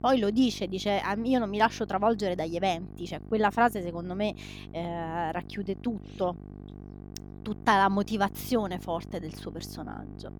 poi lo dice. dice Io non mi lascio travolgere dagli eventi, cioè quella frase, secondo me, eh, racchiude tutto, tutta la motivazione forte del suo personaggio.